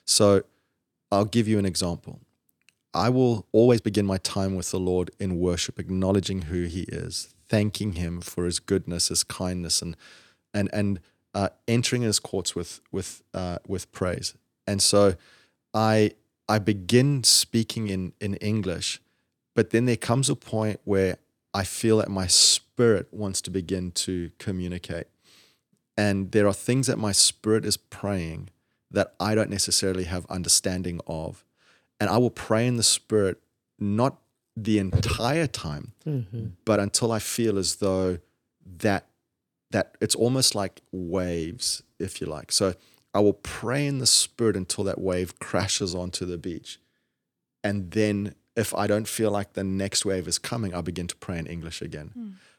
So I'll give you an example. I will always begin my time with the Lord in worship, acknowledging who He is, thanking Him for His goodness, His kindness, and and and uh, entering His courts with with uh, with praise. And so I I begin speaking in, in English, but then there comes a point where I feel that my spirit wants to begin to communicate. And there are things that my spirit is praying that I don't necessarily have understanding of. And I will pray in the spirit, not the entire time, mm-hmm. but until I feel as though that that it's almost like waves, if you like. So I will pray in the spirit until that wave crashes onto the beach, and then if I don't feel like the next wave is coming, I begin to pray in English again. Mm.